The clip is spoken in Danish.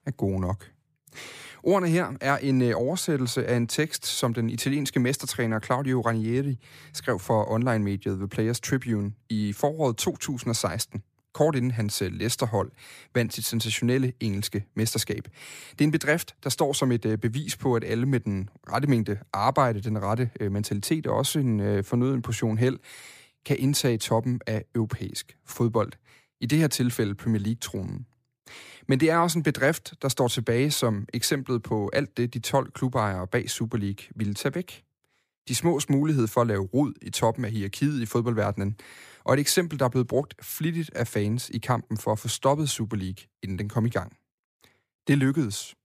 er gode nok. Ordene her er en oversættelse af en tekst, som den italienske mestertræner Claudio Ranieri skrev for online-mediet The Players Tribune i foråret 2016 kort inden hans leicester vandt sit sensationelle engelske mesterskab. Det er en bedrift, der står som et bevis på, at alle med den rette mængde arbejde, den rette mentalitet og også en fornødende portion held, kan indtage toppen af europæisk fodbold. I det her tilfælde Premier League-tronen. Men det er også en bedrift, der står tilbage som eksemplet på alt det, de 12 klubejere bag Super League ville tage væk. De smås mulighed for at lave rod i toppen af hierarkiet i fodboldverdenen, og et eksempel, der er blevet brugt flittigt af fans i kampen for at få stoppet Super League, inden den kom i gang. Det lykkedes.